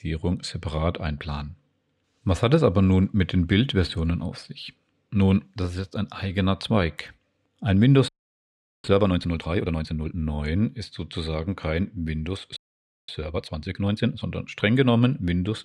separat einplanen. Was hat es aber nun mit den Bildversionen auf sich? Nun, das ist jetzt ein eigener Zweig. Ein Windows Server 1903 oder 1909 ist sozusagen kein Windows Server 2019, sondern streng genommen Windows